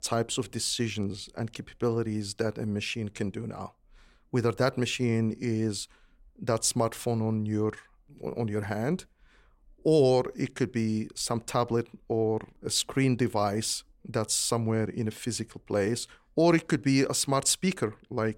types of decisions and capabilities that a machine can do now, whether that machine is that smartphone on your on your hand or it could be some tablet or a screen device that's somewhere in a physical place or it could be a smart speaker